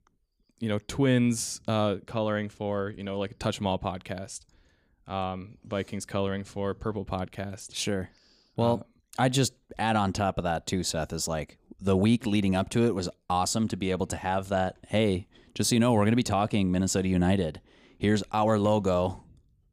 you know twins uh coloring for you know like a touch them all podcast um vikings coloring for purple podcast sure well uh, i just add on top of that too seth is like the week leading up to it was awesome to be able to have that hey just so you know we're going to be talking minnesota united here's our logo